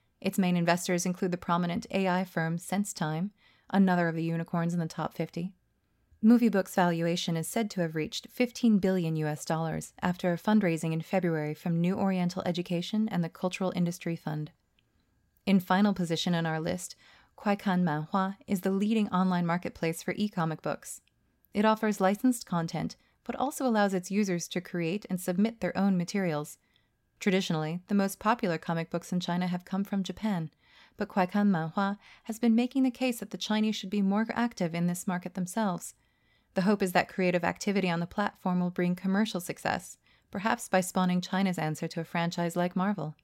Its main investors include the prominent AI firm SenseTime, another of the unicorns in the top 50. Moviebook's valuation is said to have reached 15 billion US dollars after a fundraising in February from New Oriental Education and the Cultural Industry Fund. In final position on our list, Kui Kan Manhua is the leading online marketplace for e comic books. It offers licensed content, but also allows its users to create and submit their own materials. Traditionally, the most popular comic books in China have come from Japan, but Kui Kan Manhua has been making the case that the Chinese should be more active in this market themselves. The hope is that creative activity on the platform will bring commercial success, perhaps by spawning China's answer to a franchise like Marvel